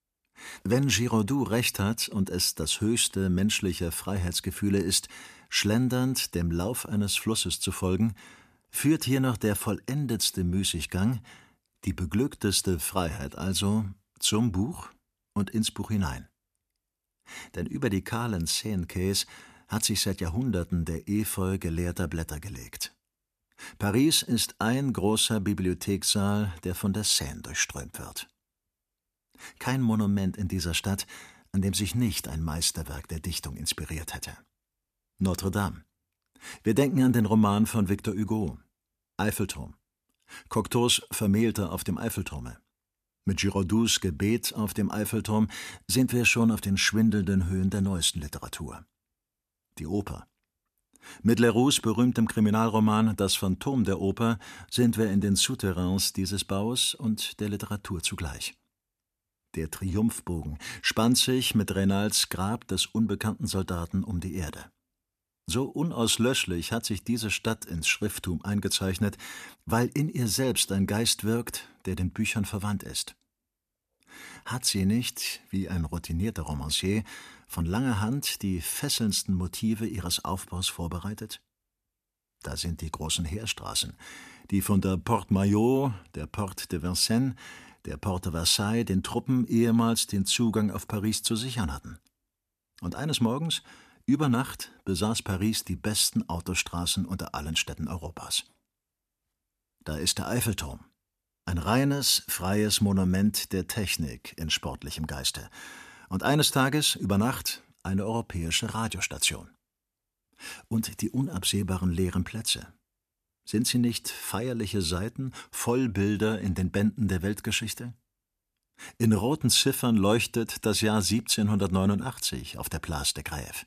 Wenn Giraudoux recht hat und es das höchste menschliche Freiheitsgefühle ist, schlendernd dem Lauf eines Flusses zu folgen, führt hier noch der vollendetste Müßiggang, die beglückteste Freiheit also, zum Buch und ins Buch hinein. Denn über die kahlen Seenkäse hat sich seit Jahrhunderten der Efeu gelehrter Blätter gelegt. Paris ist ein großer Bibliothekssaal, der von der Seine durchströmt wird. Kein Monument in dieser Stadt, an dem sich nicht ein Meisterwerk der Dichtung inspiriert hätte. Notre-Dame. Wir denken an den Roman von Victor Hugo. Eiffelturm. Cocteau's Vermehlte auf dem Eiffelturm. Mit Giraudots Gebet auf dem Eiffelturm sind wir schon auf den schwindelnden Höhen der neuesten Literatur. Die Oper. Mit Leroux's berühmtem Kriminalroman Das Phantom der Oper sind wir in den Souterrains dieses Baus und der Literatur zugleich der Triumphbogen spannt sich mit Renals Grab des unbekannten Soldaten um die Erde. So unauslöschlich hat sich diese Stadt ins Schrifttum eingezeichnet, weil in ihr selbst ein Geist wirkt, der den Büchern verwandt ist. Hat sie nicht, wie ein routinierter Romancier, von langer Hand die fesselndsten Motive ihres Aufbaus vorbereitet? Da sind die großen Heerstraßen, die von der Porte Maillot, der Porte de Vincennes, der Porte Versailles den Truppen ehemals den Zugang auf Paris zu sichern hatten. Und eines Morgens, über Nacht, besaß Paris die besten Autostraßen unter allen Städten Europas. Da ist der Eiffelturm, ein reines, freies Monument der Technik in sportlichem Geiste. Und eines Tages, über Nacht, eine europäische Radiostation. Und die unabsehbaren leeren Plätze. Sind sie nicht feierliche Seiten, Vollbilder in den Bänden der Weltgeschichte? In roten Ziffern leuchtet das Jahr 1789 auf der Place de Grève.